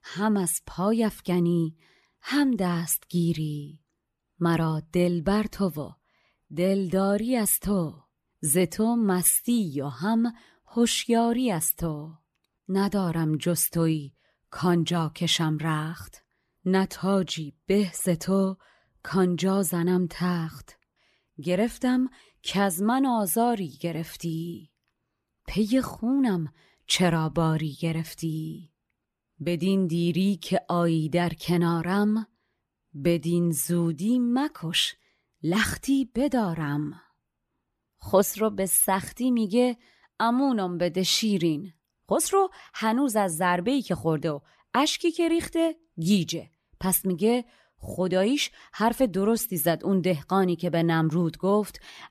هم از پای افگنی هم دستگیری. مرا دل بر تو و دلداری از تو ز تو مستی و هم هوشیاری از تو ندارم جستوی کانجا کشم رخت نتاجی به تو کانجا زنم تخت گرفتم که از من آزاری گرفتی پی خونم چرا باری گرفتی بدین دیری که آیی در کنارم بدین زودی مکش لختی بدارم خسرو به سختی میگه امونم بده شیرین خسرو هنوز از ضربه که خورده و اشکی که ریخته گیجه پس میگه خداییش حرف درستی زد اون دهقانی که به نمرود گفت